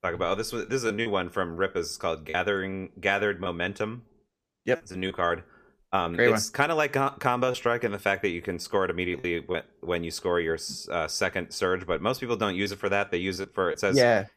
about oh this, was, this is a new one from rip is called gathering Gathered momentum yep it's a new card um, Great it's kind of like com- combo strike in the fact that you can score it immediately wh- when you score your uh, second surge but most people don't use it for that they use it for it says yeah.